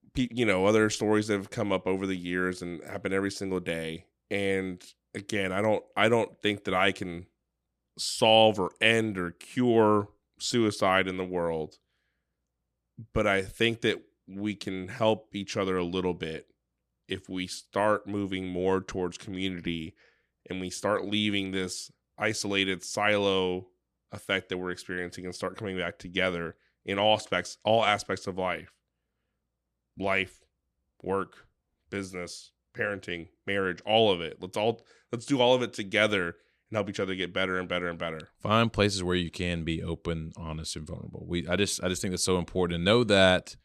you know other stories that have come up over the years and happen every single day and again I don't I don't think that I can solve or end or cure suicide in the world but I think that we can help each other a little bit if we start moving more towards community and we start leaving this Isolated silo effect that we're experiencing and start coming back together in all aspects, all aspects of life, life, work, business, parenting, marriage, all of it. Let's all let's do all of it together and help each other get better and better and better. Find places where you can be open, honest, and vulnerable. We, I just, I just think that's so important. To know that